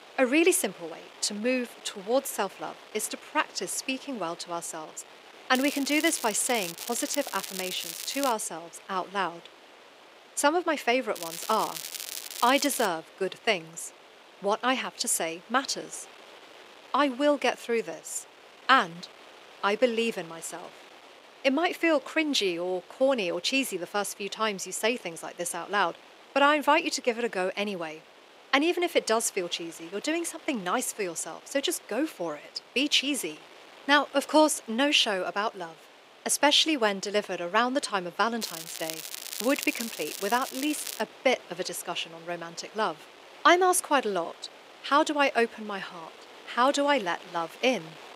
A really simple way to move towards self love is to practice speaking well to ourselves. And we can do this by saying positive affirmations to ourselves out loud. Some of my favorite ones are I deserve good things. What I have to say matters. I will get through this. And I believe in myself. It might feel cringy or corny or cheesy the first few times you say things like this out loud, but I invite you to give it a go anyway. And even if it does feel cheesy, you're doing something nice for yourself. So just go for it. Be cheesy. Now, of course, no show about love, especially when delivered around the time of Valentine's Day, would be complete without at least a bit of a discussion on romantic love. I'm asked quite a lot how do I open my heart? How do I let love in?